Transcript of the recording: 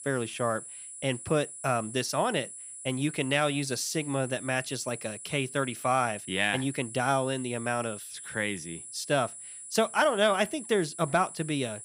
fairly sharp, and put um, this on it. And you can now use a Sigma that matches like a K35. Yeah. And you can dial in the amount of it's crazy stuff. So I don't know. I think there's about to be a,